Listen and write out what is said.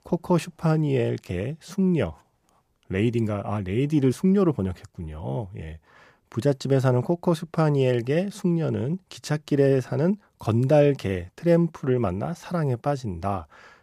코코 슈파니엘 개 숙녀. 레이딘가? 아 레이디를 숙녀로 번역했군요. 예. 부잣집에 사는 코코 슈파니엘 개 숙녀는 기찻길에 사는 건달 개 트램프를 만나 사랑에 빠진다.